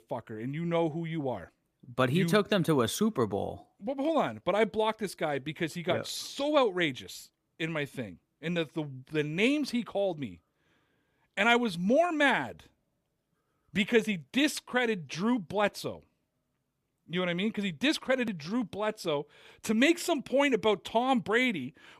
and you know who you are but he you, took them to a super bowl but hold on but i blocked this guy because he got yeah. so outrageous in my thing. And the, the, the names he called me. And I was more mad because he discredited Drew Bletso. You know what I mean? Because he discredited Drew Bletso to make some point about Tom Brady